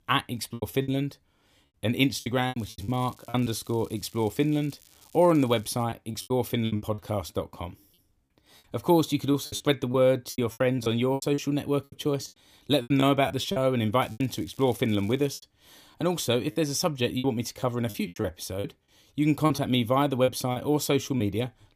at Explore Finland, and Instagram which is Mark underscore explore Finland, or on the website explorefinlandpodcast.com. Of course you could also spread the word to your friends on your social network of choice, let them know about the show and invite them to explore Finland with us and also if there's a subject you want me to cover in a future episode you can contact me via the website or social media